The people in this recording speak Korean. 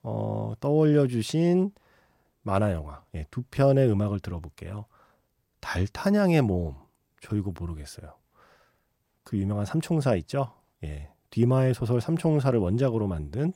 어, 떠올려주신 만화영화 예, 두 편의 음악을 들어볼게요 달탄양의 모험 저 이거 모르겠어요 그 유명한 삼총사 있죠 뒤마의 예, 소설 삼총사를 원작으로 만든